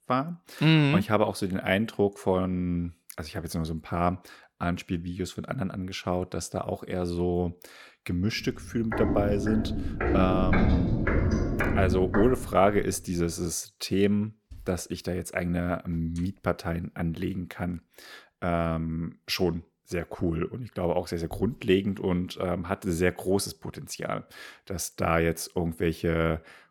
war. Mhm. Und ich habe auch so den Eindruck von, also ich habe jetzt noch so ein paar... Spielvideos von anderen angeschaut, dass da auch eher so gemischte Gefühle mit dabei sind. Ähm, also ohne Frage ist dieses System, dass ich da jetzt eigene Mietparteien anlegen kann, ähm, schon sehr cool und ich glaube auch sehr, sehr grundlegend und ähm, hat sehr großes Potenzial, dass da jetzt irgendwelche